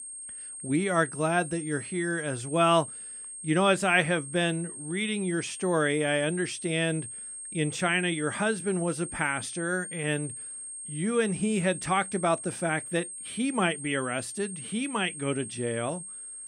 We are glad that you're here as well. You know, as I have been reading your story, I understand in China, your husband was a pastor, and you and he had talked about the fact that he might be arrested, he might go to jail.